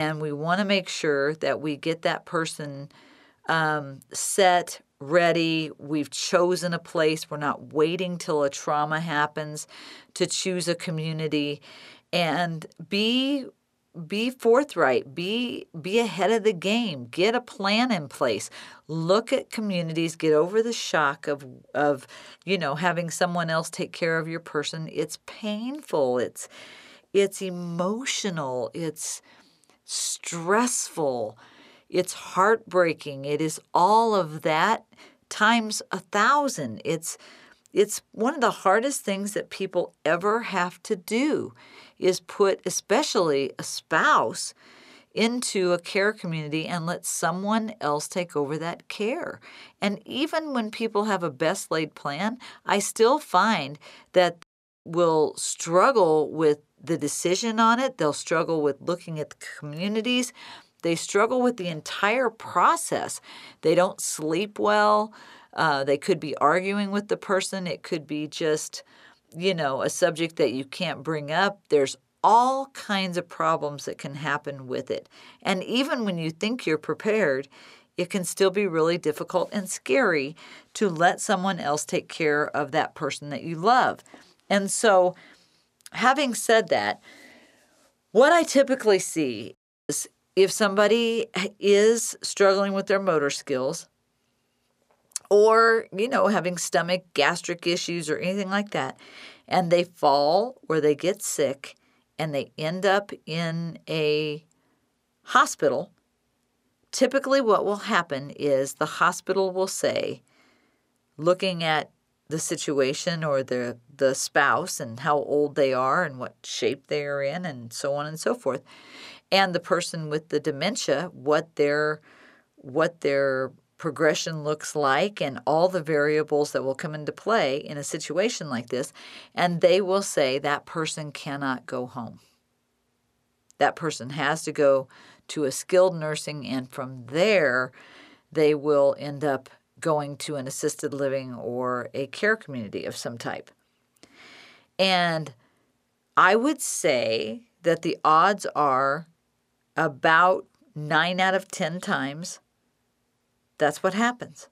we wanna make sure that we get that person um, set, ready. We've chosen a place, we're not waiting till a trauma happens to choose a community and be be forthright be be ahead of the game get a plan in place look at communities get over the shock of of you know having someone else take care of your person it's painful it's it's emotional it's stressful it's heartbreaking it is all of that times a thousand it's it's one of the hardest things that people ever have to do is put, especially a spouse, into a care community and let someone else take over that care. And even when people have a best laid plan, I still find that will struggle with the decision on it. They'll struggle with looking at the communities. They struggle with the entire process. They don't sleep well. Uh, they could be arguing with the person. It could be just, you know, a subject that you can't bring up. There's all kinds of problems that can happen with it. And even when you think you're prepared, it can still be really difficult and scary to let someone else take care of that person that you love. And so, having said that, what I typically see is if somebody is struggling with their motor skills or you know having stomach gastric issues or anything like that and they fall or they get sick and they end up in a hospital typically what will happen is the hospital will say looking at the situation or the the spouse and how old they are and what shape they are in and so on and so forth and the person with the dementia what their what their Progression looks like, and all the variables that will come into play in a situation like this, and they will say that person cannot go home. That person has to go to a skilled nursing, and from there, they will end up going to an assisted living or a care community of some type. And I would say that the odds are about nine out of ten times. That's what happens.